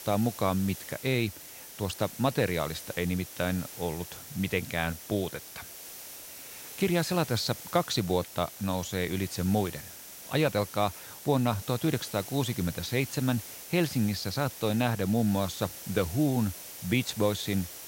mukaan, mitkä ei. Tuosta materiaalista ei nimittäin ollut mitenkään puutetta. Kirja selatessa kaksi vuotta nousee ylitse muiden. Ajatelkaa, vuonna 1967 Helsingissä saattoi nähdä muun muassa The Hoon, Beach Boysin,